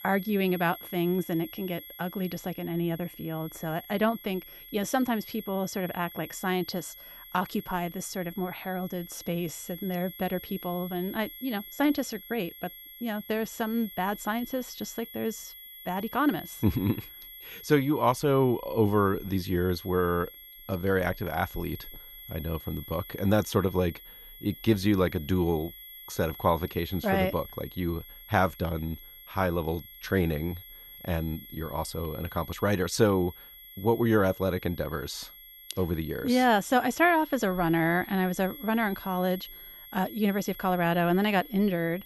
arguing about things and it can get ugly just like in any other field so I don't think you know sometimes people sort of act like scientists occupy this sort of more heralded space and they're better people than I you know scientists are great but you know there's some bad scientists just like there's bad economists so you also over these years were a very active athlete i know from the book and that's sort of like it gives you like a dual set of qualifications for right. the book like you have done high level training and you're also an accomplished writer so what were your athletic endeavors over the years yeah so i started off as a runner and i was a runner in college at uh, university of colorado and then i got injured